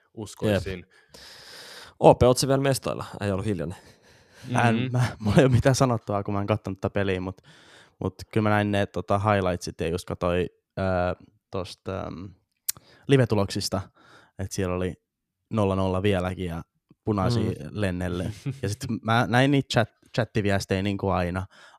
uskoisin. Yep. OP, oletko vielä mestoilla? Ei ollut hiljallinen. mm-hmm. en, mä, mulla ei ole mitään sanottavaa, kun mä en katsonut tätä peliä, mutta mut kyllä mä näin ne tota, highlightsit ja just katsoin äh, tuosta ähm, tuloksista että siellä oli 0-0 vieläkin ja Mm. lennelle. Ja sitten mä näin niitä chatt, chattiviestejä niin kuin aina